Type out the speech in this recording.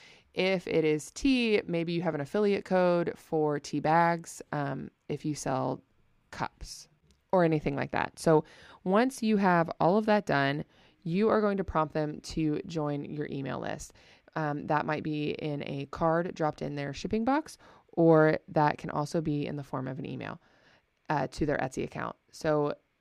if it is tea, maybe you have an affiliate code for tea bags um, if you sell cups or anything like that. So, once you have all of that done, you are going to prompt them to join your email list. Um, that might be in a card dropped in their shipping box, or that can also be in the form of an email uh, to their Etsy account. So,